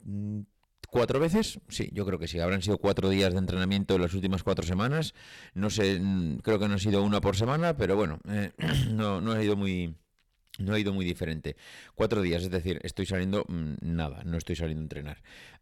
cuatro veces. Sí, yo creo que sí. Habrán sido cuatro días de entrenamiento en las últimas cuatro semanas. No sé, creo que no ha sido una por semana, pero bueno, eh, no, no ha ido muy. No ha ido muy diferente. Cuatro días, es decir, estoy saliendo nada, no estoy saliendo a entrenar.